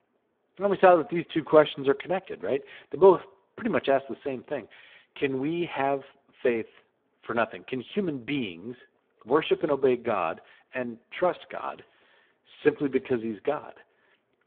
And we saw that these two questions are connected, right? They both pretty much ask the same thing. Can we have faith for nothing? Can human beings worship and obey God and trust God simply because He's God?